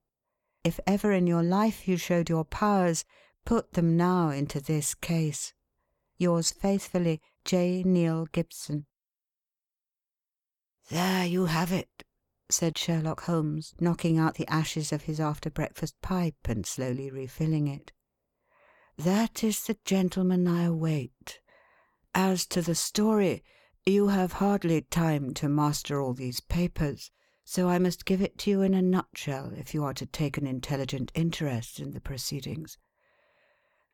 If ever in your life you showed your powers, put them now into this case. Yours faithfully, J. Neil Gibson. There you have it, said Sherlock Holmes, knocking out the ashes of his after breakfast pipe and slowly refilling it. That is the gentleman I await. As to the story, you have hardly time to master all these papers. So, I must give it to you in a nutshell if you are to take an intelligent interest in the proceedings.